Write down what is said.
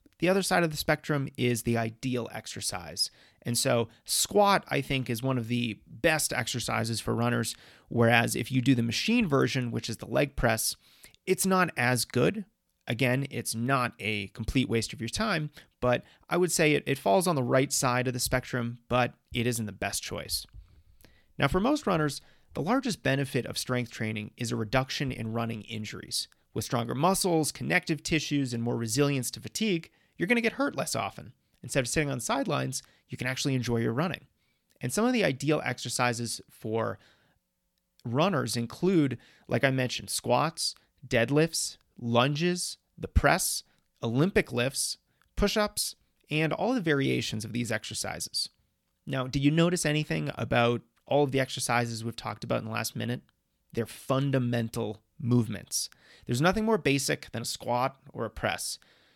the other side of the spectrum is the ideal exercise and so squat i think is one of the best exercises for runners whereas if you do the machine version which is the leg press it's not as good. Again, it's not a complete waste of your time, but I would say it, it falls on the right side of the spectrum, but it isn't the best choice. Now, for most runners, the largest benefit of strength training is a reduction in running injuries. With stronger muscles, connective tissues, and more resilience to fatigue, you're gonna get hurt less often. Instead of sitting on sidelines, you can actually enjoy your running. And some of the ideal exercises for runners include, like I mentioned, squats. Deadlifts, lunges, the press, Olympic lifts, push ups, and all the variations of these exercises. Now, do you notice anything about all of the exercises we've talked about in the last minute? They're fundamental movements. There's nothing more basic than a squat or a press,